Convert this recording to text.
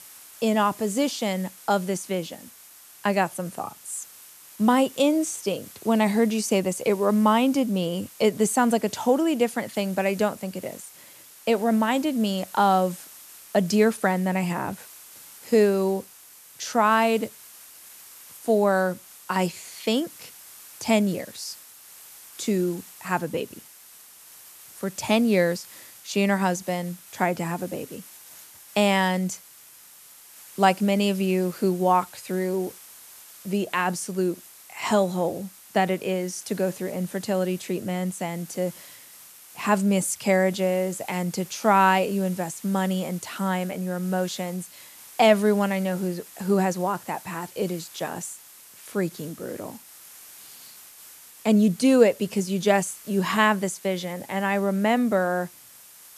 in opposition of this vision i got some thoughts my instinct when i heard you say this it reminded me it, this sounds like a totally different thing but i don't think it is it reminded me of a dear friend that i have who tried for i think 10 years to have a baby. For 10 years, she and her husband tried to have a baby. And like many of you who walk through the absolute hellhole that it is to go through infertility treatments and to have miscarriages and to try, you invest money and time and your emotions. Everyone I know who's, who has walked that path, it is just freaking brutal and you do it because you just you have this vision and i remember